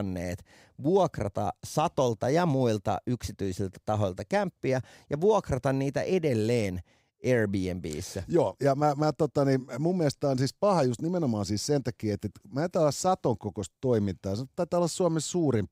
vuokrata Satolta ja muilta yksityisiltä tahoilta kämppiä ja vuokrata niitä edelleen. Airbnbissä. Joo, ja mä, mä, tota, niin, mun mielestä on siis paha just nimenomaan siis sen takia, että mä en et täällä saton toimintaa, se taitaa et olla Suomessa